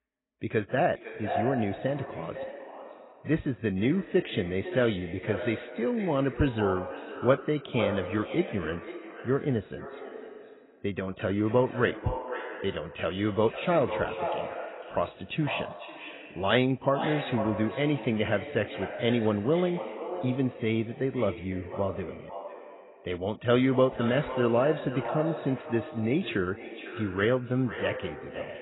Because that is your new Santa Claus. This is the new fiction they sell you because they still want to preserve what they can of your ignorance, your innocence. They don't tell you about rape. They don't tell you about child trafficking, prostitution, lying partners who will do anything to have sex with anyone willing, even say that they love you while doing it. They won't tell you about the mess their lives have become since this nature derailed them decades ago.